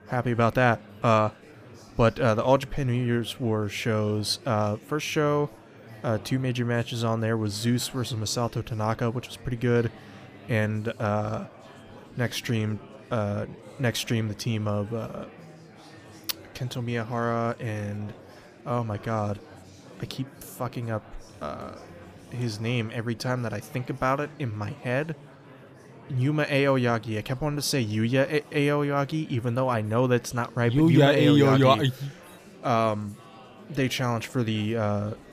happy about that. Uh, but uh, the All Japan New Year's Wars shows. Uh, first show... Uh, two major matches on there was Zeus versus Masato Tanaka, which was pretty good. And, uh... Next stream... Uh, next stream, the team of, uh... Kento Miyahara and... Oh my god. I keep fucking up, uh... His name every time that I think about it in my head. Yuma Aoyagi. I kept wanting to say Yuya Aoyagi, e- even though I know that's not right. But Yuya Aoyagi. Y- y- um... They challenge for the, uh...